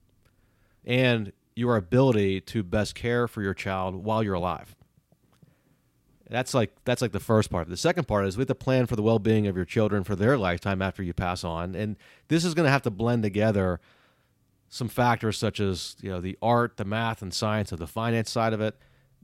and your ability to best care for your child while you're alive that's like, that's like the first part the second part is we have to plan for the well-being of your children for their lifetime after you pass on and this is going to have to blend together some factors such as you know, the art the math and science of the finance side of it